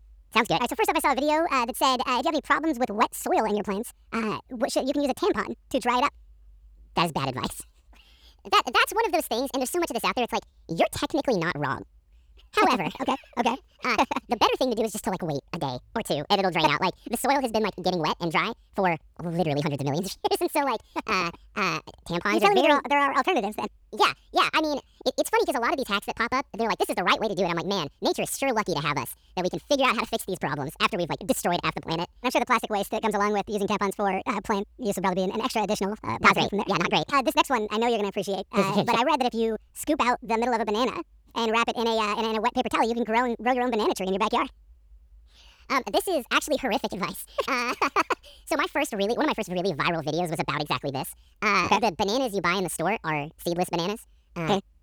Sounds good. All right, so first off, I saw a video uh, that said, uh, if you have any problems with wet soil in your plants, uh what should you can use a tampon to dry it up? That is bad advice. That that's one of those things and there's so much of this out there it's like you're technically not wrong. However, okay. Okay. uh the better thing to do is just to like wait a day or two and it'll drain out. like the soil has been like getting wet and dry for literally hundreds of millions of years and so like uh Uh, tampons, you're telling me there are alternatives, then, yeah, yeah. I mean, it's funny because a lot of these hacks that pop up, they're like, This is the right way to do it. I'm like, Man, nature is sure lucky to have us that we can figure out how to fix these problems after we've like destroyed half the planet. And I'm sure the plastic waste that comes along with using tampons for uh, plant. Use would probably be an, an extra additional uh positive from there. Yeah, not great. Uh, this next one I know you're going to appreciate, uh, but I read that if you scoop out the middle of a banana and wrap it in a, uh, in, a in a wet paper towel, you can grow and grow your own banana tree in your backyard. Um, this is actually horrific advice. uh, so my first really one of my first really viral videos was about exactly this. Uh, okay. the bananas you buy in the store are seedless bananas, uh, okay.